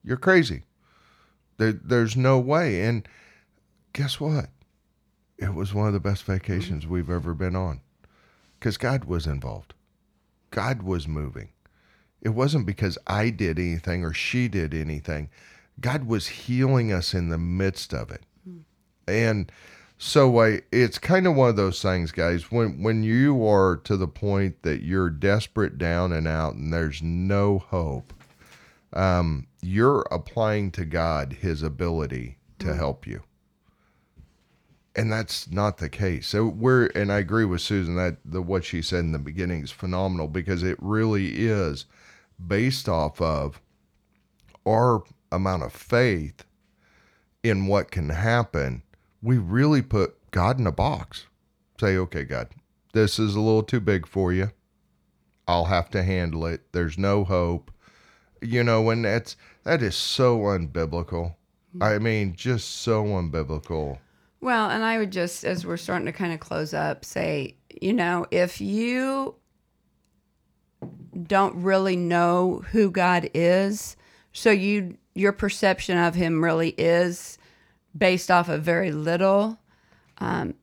You're crazy. There, there's no way. And guess what? It was one of the best vacations mm-hmm. we've ever been on, because God was involved. God was moving. It wasn't because I did anything or she did anything. God was healing us in the midst of it. Mm-hmm. And so I, it's kind of one of those things, guys. When when you are to the point that you're desperate, down and out, and there's no hope. Um, you're applying to God his ability to mm-hmm. help you. And that's not the case. So we're and I agree with Susan that the what she said in the beginning is phenomenal because it really is based off of our amount of faith in what can happen. We really put God in a box. Say, okay, God, this is a little too big for you. I'll have to handle it. There's no hope you know when that's that is so unbiblical i mean just so unbiblical well and i would just as we're starting to kind of close up say you know if you don't really know who god is so you your perception of him really is based off of very little um,